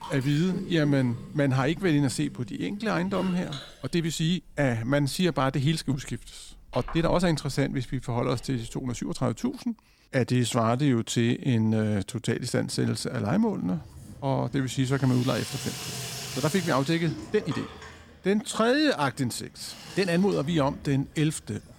at vide, at man har ikke været inde at se på de enkelte ejendomme her. Og det vil sige, at man siger bare, at det hele skal udskiftes. Og det, der også er interessant, hvis vi forholder os til de 237.000, at det svarer det jo til en uh, totalistandsættelse af legemålene. Og det vil sige, så kan man udleje efter 5-2. Så der fik vi afdækket den idé. Den tredje aktindsigt. Den anmoder vi om den 11.